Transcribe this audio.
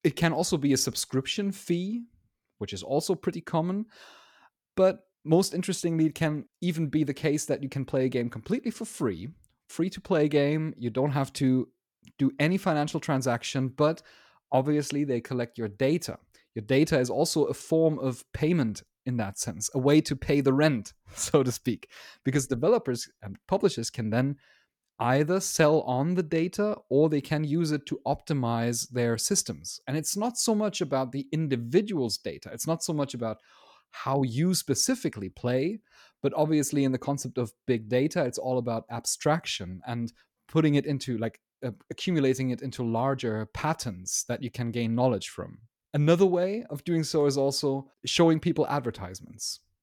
It can also be a subscription fee, which is also pretty common. But most interestingly, it can even be the case that you can play a game completely for free free to play game. You don't have to do any financial transaction, but obviously, they collect your data. Your data is also a form of payment in that sense, a way to pay the rent, so to speak, because developers and publishers can then. Either sell on the data or they can use it to optimize their systems. And it's not so much about the individual's data. It's not so much about how you specifically play. But obviously, in the concept of big data, it's all about abstraction and putting it into, like, uh, accumulating it into larger patterns that you can gain knowledge from. Another way of doing so is also showing people advertisements.